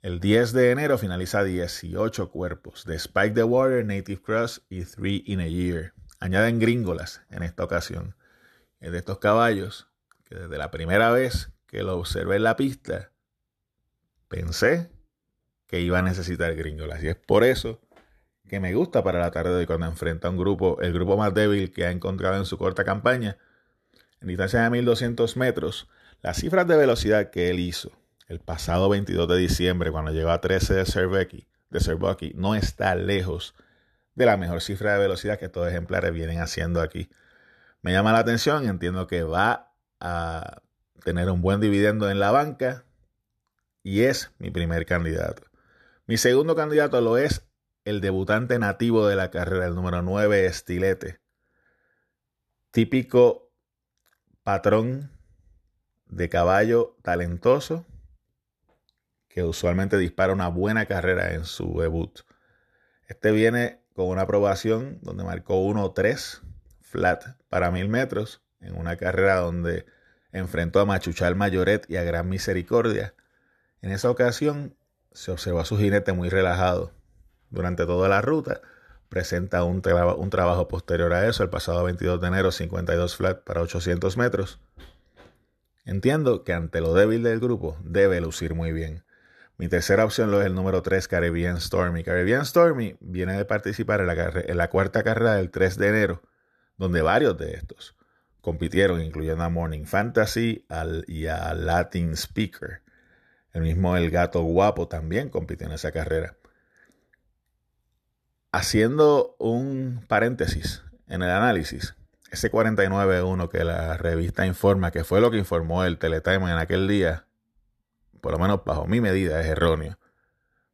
El 10 de enero finaliza 18 cuerpos de Spike the Water, Native Cross y Three in a Year. Añaden gringolas en esta ocasión. Es de estos caballos que desde la primera vez que lo observé en la pista pensé que iba a necesitar gringolas. Y es por eso que me gusta para la tarde de cuando enfrenta a un grupo, el grupo más débil que ha encontrado en su corta campaña, en distancia de 1200 metros, las cifras de velocidad que él hizo el pasado 22 de diciembre cuando llegó a 13 de Serboki no está lejos. De la mejor cifra de velocidad que estos ejemplares vienen haciendo aquí me llama la atención entiendo que va a tener un buen dividendo en la banca y es mi primer candidato mi segundo candidato lo es el debutante nativo de la carrera el número 9 estilete típico patrón de caballo talentoso que usualmente dispara una buena carrera en su debut este viene con una aprobación donde marcó 1-3 flat para 1000 metros en una carrera donde enfrentó a Machuchal Mayoret y a Gran Misericordia. En esa ocasión se observó a su jinete muy relajado durante toda la ruta. Presenta un, tra- un trabajo posterior a eso, el pasado 22 de enero 52 flat para 800 metros. Entiendo que ante lo débil del grupo debe lucir muy bien. Mi tercera opción lo es el número 3, Caribbean Stormy. Caribbean Stormy viene de participar en la, en la cuarta carrera del 3 de enero, donde varios de estos compitieron, incluyendo a Morning Fantasy al, y a Latin Speaker. El mismo El Gato Guapo también compitió en esa carrera. Haciendo un paréntesis en el análisis, ese 49.1 que la revista informa, que fue lo que informó el Teletime en aquel día por lo menos bajo mi medida, es erróneo,